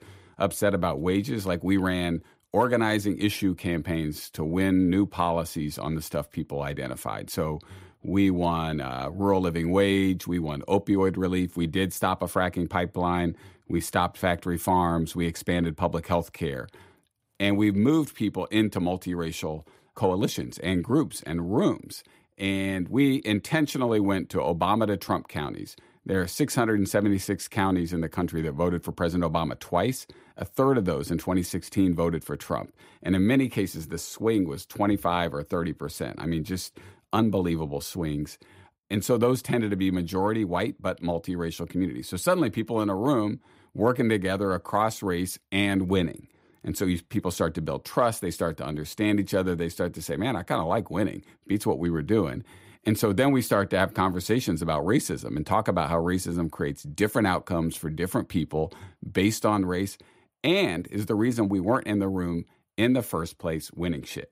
Upset about wages. Like, we ran organizing issue campaigns to win new policies on the stuff people identified. So, we won a uh, rural living wage, we won opioid relief, we did stop a fracking pipeline, we stopped factory farms, we expanded public health care, and we moved people into multiracial coalitions and groups and rooms. And we intentionally went to Obama to Trump counties. There are 676 counties in the country that voted for President Obama twice. A third of those in 2016 voted for Trump. And in many cases, the swing was 25 or 30 percent. I mean, just unbelievable swings. And so those tended to be majority white, but multiracial communities. So suddenly people in a room working together across race and winning. And so people start to build trust. They start to understand each other. They start to say, man, I kind of like winning, beats what we were doing. And so then we start to have conversations about racism and talk about how racism creates different outcomes for different people based on race and is the reason we weren't in the room in the first place winning shit.